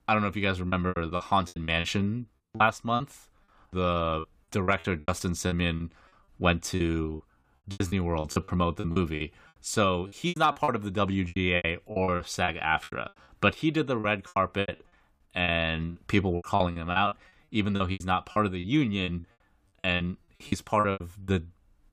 I don't know if you guys remember The Haunted Mansion last month. The director, Justin Simeon, went to Disney World to promote the movie. So he's not part of the WGA or SAG AFTRA, but he did the red carpet and people were calling him out, even though he's not part of the union and he's part of the